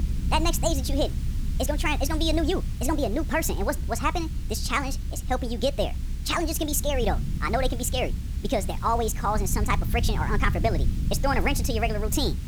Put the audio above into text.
that next stage that you hit it's gonna try it's gonna be a new you it's gonna be a new person and what's what's happening this challenge is helping you get there challenges can be scary though I know they can be scary because they're always causing some type of friction or uncomfortability it's throwing a wrench into your regular routine